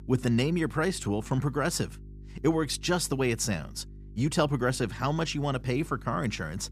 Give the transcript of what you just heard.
with the Name Your Price tool from Progressive. It works just the way it sounds. You tell Progressive how much you want to pay for car insurance,